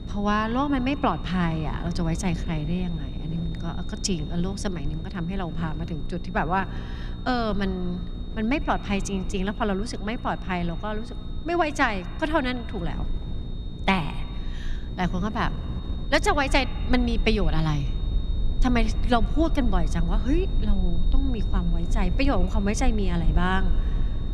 เพราะว่าโลกมันไม่ปลอดภัยอ่ะเราจะไว้ใจใครได้ยังไงอันนี้มันก็ก็จริงโลกสมัยนี้มันก็ทําให้เราพามาถึงจุดที่แบบว่าเออมันมันไม่ปลอดภัยจริงๆแล้วพอเรารู้สึกไม่ปลอดภัยเราก็รู้สึกไม่ไว้ใจก็เท่านั้นถูกแล้วแต่หลายคนก็แบบแล้วจะไว้ใจมันมีประโยชน์อะไรทําไมเราพูดกันบ่อยจังว่าเฮ้ยเราต้องมีความไว้ใจประโยชน์ของความไว้ใจมีอะไรบ้าง